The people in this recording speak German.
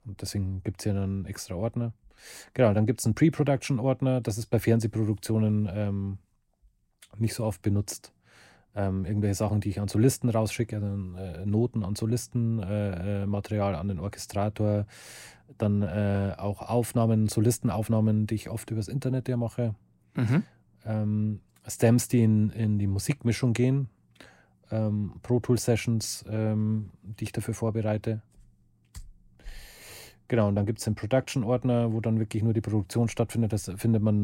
Und deswegen gibt es hier einen extra Ordner. Genau, dann gibt es einen Pre-Production-Ordner. Das ist bei Fernsehproduktionen ähm, nicht so oft benutzt. Ähm, irgendwelche Sachen, die ich an Solisten rausschicke, dann also, äh, Noten an Solisten, äh, Material an den Orchestrator, dann äh, auch Aufnahmen, Solistenaufnahmen, die ich oft übers Internet der ja mache. Mhm. Ähm, Stems, die in, in die Musikmischung gehen, ähm, Pro-Tool-Sessions, ähm, die ich dafür vorbereite. Genau, und dann gibt es den Production-Ordner, wo dann wirklich nur die Produktion stattfindet. Das findet man